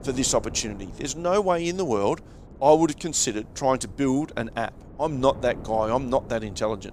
for this opportunity. There's no way in the world I would have considered trying to build an app. I'm not that guy. I'm not that